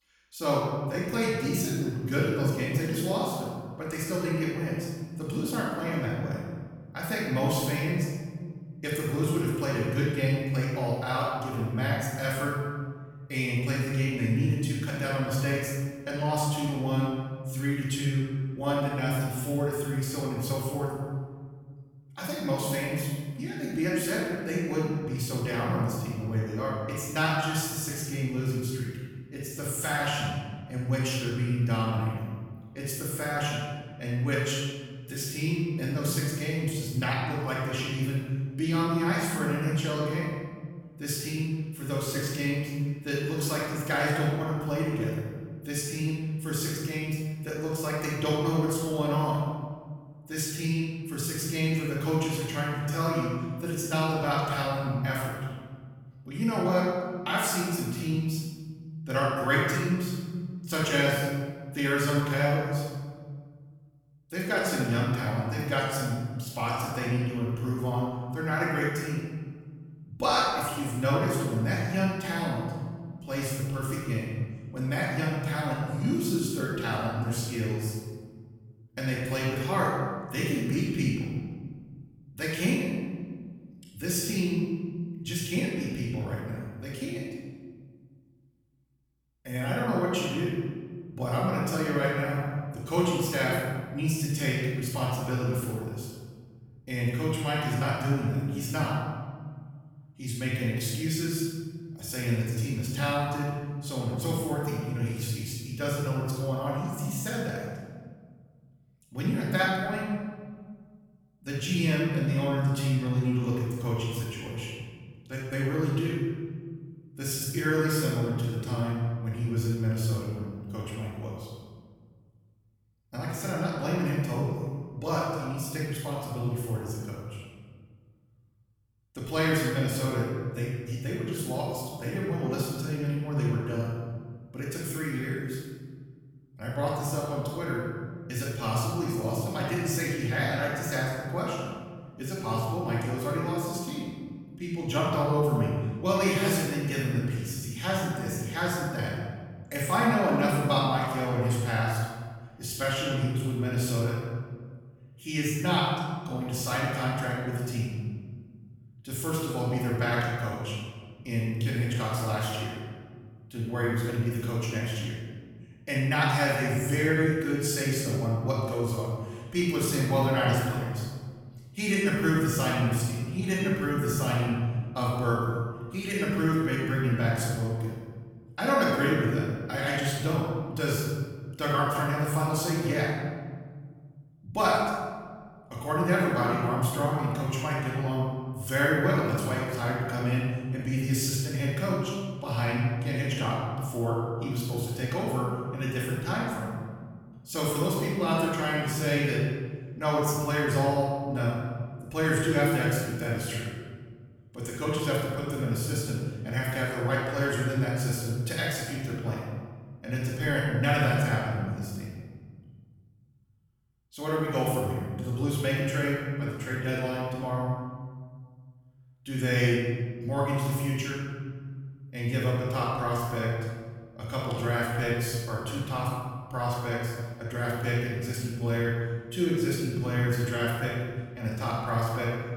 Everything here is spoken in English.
So they played decent and good in those games. They just lost them, but they still didn't get wins. The Blues aren't playing that way. I think most fans, if the Blues would have played a good game, played all out, given max effort, and played the game they needed to, cut down on mistakes, and lost two to one, three to two, one to nothing, four to three, so on and so forth. I think most fans, yeah, they'd be upset, but they wouldn't be so down on this team the way they are. It's not just the six game losing streak, it's the fashion in which they're being dominated. It's the fashion in which this team in those six games does not look like they should even be on the ice for an NHL game. This team for those six games that looks like these guys don't want to play together. This team for six games that looks like they don't know what's going on this team for six games where the coaches are trying to tell you that it's not about talent and effort. Well, you know what? I've seen some teams that aren't great teams such as the Arizona Coyotes. They've got some young talent, they've got some spots that they need to improve on. They're not a great team. But if you've noticed when that young talent plays the perfect game, when that young talent uses their talent and their skills and they play with heart, they can beat people. They can. This team just can't beat people right now. They can't. And I don't know what you do, but I'm going to tell you right now the coaching staff needs to take responsibility for this. And Coach Mike is not doing that. He's not. He's making excuses, saying that the team is talented, so on and so forth. He you know, he, he, he doesn't know what's going on. He, he said that. When you're at that point, the GM and the owner of the team really need to look at the coaching situation. They, they really do. This is eerily similar to the time when he was in Minnesota when Coach Mike was. And like I said, I'm not blaming him totally, but he needs to take responsibility for it as a coach. The players in Minnesota, they they were just lost. They didn't want to listen to him anymore. They were done. But it took three years. And I brought this up on Twitter is it possible he's lost him i didn't say he had i just asked a question is it possible mike yo has already lost his team people jumped all over me well he hasn't been given the pieces he hasn't this he hasn't that if i know enough about mike O and his past especially when he was with minnesota he is not going to sign a contract with the team to first of all be their backup coach in ken hitchcock's last year to where he was going to be the coach next year and not have a very good say so on what goes on. People are saying, well, they're not his players. He didn't approve the signing of Steen. He didn't approve the signing of Berglund. He didn't approve b- bringing back Sabotka. I don't agree with that. I, I just don't. Does Doug Armstrong have the final say? Yeah. But according to everybody, Armstrong and Coach Mike get along very well. That's why he was hired to come in and be the assistant head coach behind Ken Hitchcock before he was supposed to take over in a different time frame. So for those people out there trying to say that no it's the players all, no. The players do have to execute, that is true. But the coaches have to put them in a system and have to have the right players within that system to execute their plan. And it's apparent none of that's happening with this team. So where do we go from here? Do the Blues make a trade by the trade deadline tomorrow? Do they mortgage the future? And give up a top prospect, a couple draft picks or two top prospects, a draft pick, an existing player, two existing players, a draft pick and a top prospect